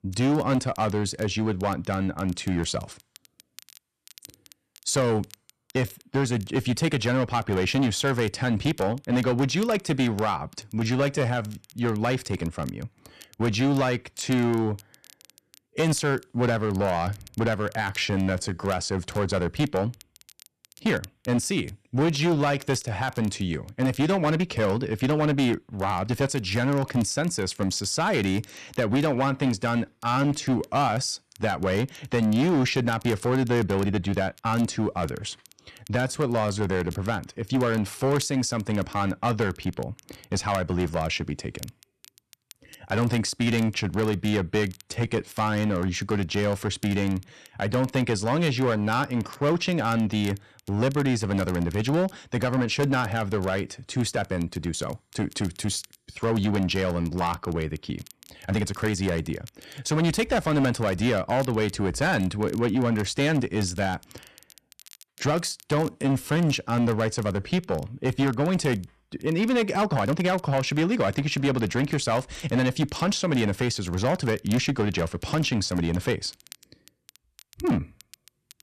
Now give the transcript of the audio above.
do unto others as you would want done unto yourself so if there's a if you take a general population you survey 10 people and they go would you like to be robbed would you like to have your life taken from you would you like to insert whatever law whatever action that's aggressive towards other people here and see, would you like this to happen to you? And if you don't want to be killed, if you don't want to be robbed, if that's a general consensus from society that we don't want things done onto us that way, then you should not be afforded the ability to do that onto others. That's what laws are there to prevent. If you are enforcing something upon other people, is how I believe laws should be taken. I don't think speeding should really be a big ticket fine or you should go to jail for speeding. I don't think as long as you are not encroaching on the Liberties of another individual, the government should not have the right to step in to do so, to to to throw you in jail and lock away the key. I think it's a crazy idea. So when you take that fundamental idea all the way to its end, what, what you understand is that drugs don't infringe on the rights of other people. If you're going to, and even alcohol, I don't think alcohol should be illegal. I think you should be able to drink yourself. And then if you punch somebody in the face as a result of it, you should go to jail for punching somebody in the face. Hmm. I